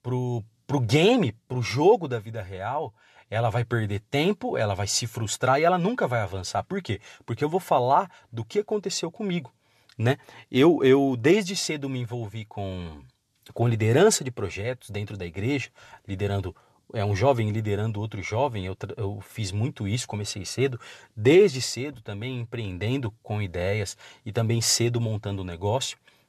pro pro game pro jogo da vida real ela vai perder tempo ela vai se frustrar e ela nunca vai avançar por quê porque eu vou falar do que aconteceu comigo né eu, eu desde cedo me envolvi com com liderança de projetos dentro da igreja liderando é um jovem liderando outro jovem eu, tra- eu fiz muito isso comecei cedo desde cedo também empreendendo com ideias e também cedo montando o negócio